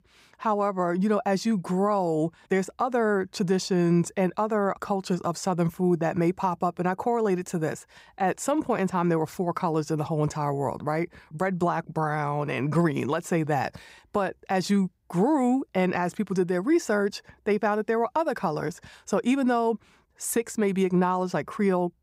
However, you know, as you grow, there's other traditions and other cultures of Southern food that may pop up and i correlated to this at some point in time there were four colors in the whole entire world right red black brown and green let's say that but as you grew and as people did their research they found that there were other colors so even though six may be acknowledged like creole